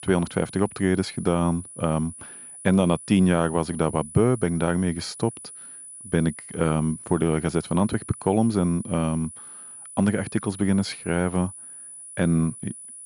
250 optredens gedaan. Um, en dan na tien jaar was ik daar wat beu, ben ik daarmee gestopt. Ben ik um, voor de Gazet van Antwerpen columns en um, andere artikels beginnen schrijven. En...